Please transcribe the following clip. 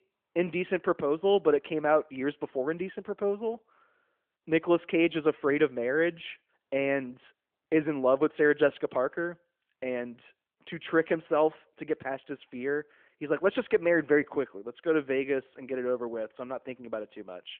indecent proposal but it came out years before indecent proposal nicholas cage is afraid of marriage and is in love with sarah jessica parker and to trick himself to get past his fear he's like let's just get married very quickly let's go to vegas and get it over with so i'm not thinking about it too much